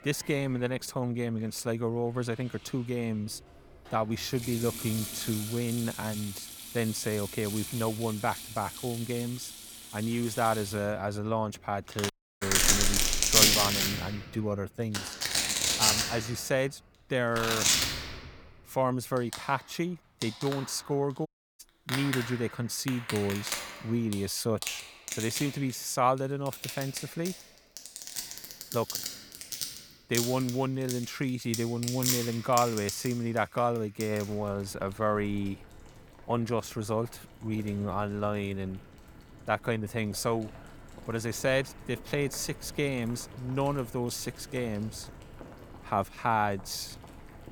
This game and the next home game against Sligo Rovers, I think, are two games that we should be looking to win and then say, okay, we've now won back to back home games and use that as a as a launch pad to, to to maybe drive on and, and do other things. Um, as you said, their form is very patchy, they don't score goals. Neither do they concede goals really as such. So they seem to be solid enough defensively. Look, they won one nil in Treaty, they won one nil in Galway. Seemingly that Galway game was a very unjust result, reading online and that kind of thing. So but as I said, they've played six games, none of those six games have had